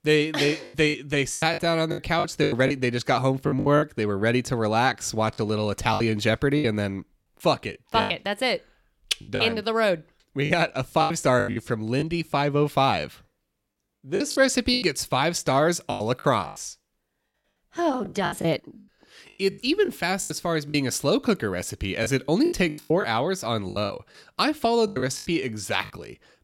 they they sat down on their couch. They were ready. They just got home from work. They were ready to relax, watch a little Italian Jeopardy, and then fuck it, fuck yeah. it, that's it. Done. Into the road. We got a five star review from Lindy Five O Five. This recipe gets five stars all across. Oh, does it? It's even fast as far as being a slow cooker recipe as it only takes 4 hours on low. I followed the recipe exactly.